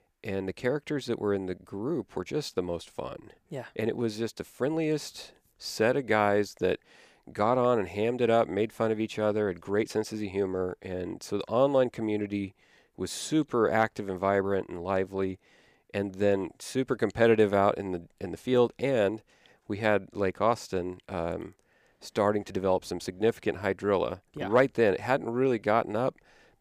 And the characters that were in the group were just the most fun. Yeah. And it was just the friendliest set of guys that got on and hammed it up, made fun of each other, had great senses of humor, and so the online community was super active and vibrant and lively, and then super competitive out in the in the field. And we had Lake Austin um, starting to develop some significant hydrilla yeah. right then. It hadn't really gotten up.